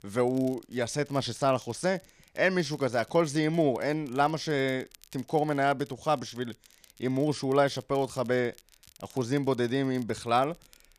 והוא יעשה את מה שסאלח עושה? אין מישהו כזה, הכל זה הימור. אין, למה שתמכור מניה בטוחה בשביל הימור שאולי ישפר אותך באחוזים בודדים, אם בכלל?